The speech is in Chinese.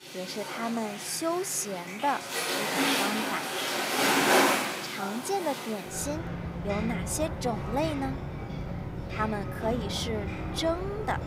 也是他们休闲的一种方法。常见的点心有哪些种类呢？它们可以是蒸的。